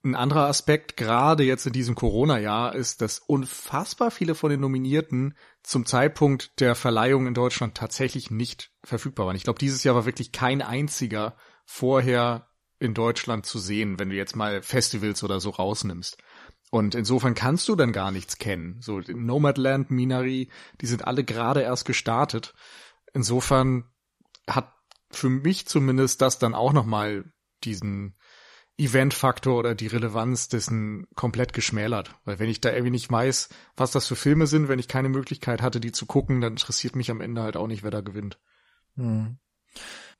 ein anderer Aspekt, gerade jetzt in diesem Corona-Jahr, ist, dass unfassbar viele von den Nominierten zum Zeitpunkt der Verleihung in Deutschland tatsächlich nicht verfügbar waren. Ich glaube, dieses Jahr war wirklich kein einziger vorher, in Deutschland zu sehen, wenn du jetzt mal Festivals oder so rausnimmst. Und insofern kannst du dann gar nichts kennen. So Nomadland, Minari, die sind alle gerade erst gestartet. Insofern hat für mich zumindest das dann auch noch mal diesen Event-Faktor oder die Relevanz dessen komplett geschmälert. Weil wenn ich da irgendwie nicht weiß, was das für Filme sind, wenn ich keine Möglichkeit hatte, die zu gucken, dann interessiert mich am Ende halt auch nicht, wer da gewinnt. Hm.